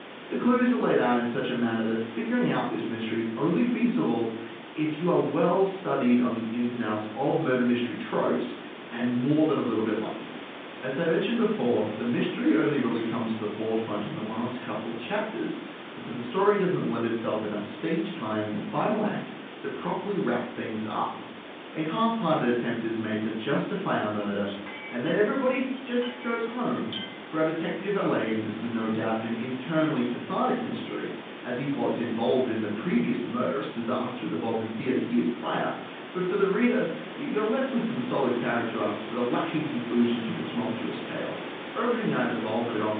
The clues are laid out in such a manner that figuring out this mystery is only feasible if you are well studied on the ins and outs of murder mystery tropes and more than a little bit lucky. As I mentioned before, the mystery only really comes to the forefront in the last couple of chapters, and so the story doesn't lend itself enough stage time in the final act to properly wrap things up. A half hearted attempt is made to justify our murder. And then everybody just goes home. For our detective, Elaine, this is no doubt an internally cathartic mystery, as he was involved in the previous murderous disaster at the Vulcan Theatre years prior. But for the reader, you're left with some solid character arcs, but a lacking conclusion to the tumultuous tale. Opening night at the Vulcan